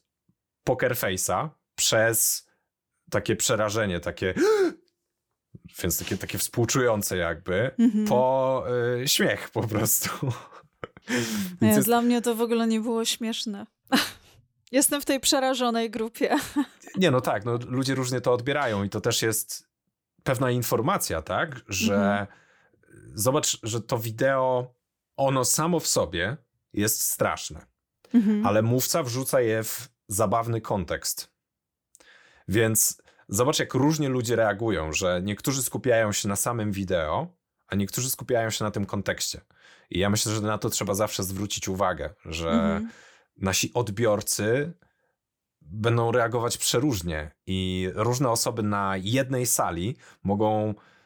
poker facea przez takie przerażenie, takie, więc takie, takie współczujące, jakby, mm-hmm. po yy, śmiech po prostu. Nie, jest... Dla mnie to w ogóle nie było śmieszne. Jestem w tej przerażonej grupie. Nie no tak, no, ludzie różnie to odbierają i to też jest pewna informacja, tak, że mhm. zobacz, że to wideo ono samo w sobie jest straszne. Mhm. Ale mówca wrzuca je w zabawny kontekst. Więc zobacz, jak różnie ludzie reagują, że niektórzy skupiają się na samym wideo. A niektórzy skupiają się na tym kontekście. I ja myślę, że na to trzeba zawsze zwrócić uwagę: że mm-hmm. nasi odbiorcy będą reagować przeróżnie, i różne osoby na jednej sali mogą